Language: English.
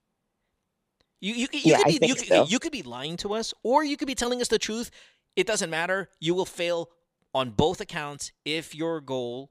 you, you, you, yeah, could be, think you, so. you could be lying to us or you could be telling us the truth it doesn't matter you will fail on both accounts if your goal